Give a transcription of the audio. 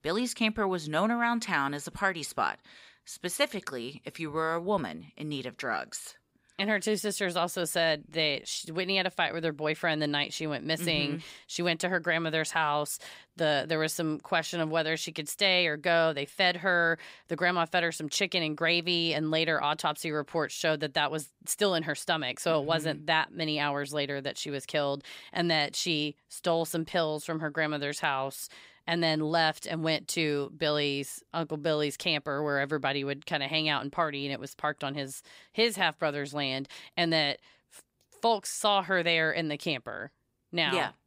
Billy's camper was known around town as a party spot, specifically if you were a woman in need of drugs. And her two sisters also said that she, Whitney had a fight with her boyfriend the night she went missing. Mm-hmm. She went to her grandmother's house. The there was some question of whether she could stay or go. They fed her. The grandma fed her some chicken and gravy. And later autopsy reports showed that that was still in her stomach. So it mm-hmm. wasn't that many hours later that she was killed, and that she stole some pills from her grandmother's house and then left and went to Billy's uncle Billy's camper where everybody would kind of hang out and party and it was parked on his his half brother's land and that f- folks saw her there in the camper now yeah.